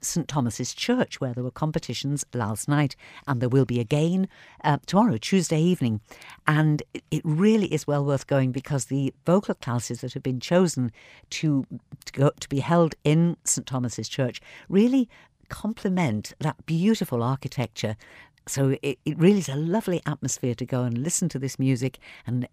St Thomas's Church where there were competitions last night, and there will be again uh, tomorrow, Tuesday evening. And it really is well worth going because the vocal classes that have been chosen to to, go, to be held in St Thomas's Church really complement that beautiful architecture so it, it really is a lovely atmosphere to go and listen to this music and